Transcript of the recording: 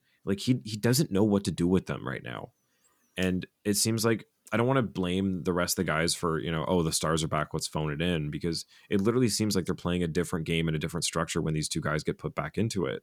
like he he doesn't know what to do with them right now. And it seems like I don't want to blame the rest of the guys for, you know, oh, the stars are back, let's phone it in, because it literally seems like they're playing a different game and a different structure when these two guys get put back into it.